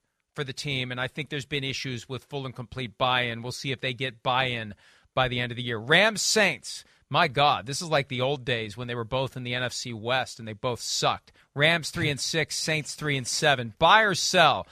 for the team. And I think there's been issues with full and complete buy in. We'll see if they get buy in by the end of the year. Rams Saints. My God, this is like the old days when they were both in the NFC West and they both sucked. Rams three and six, Saints three and seven. Buy or sell?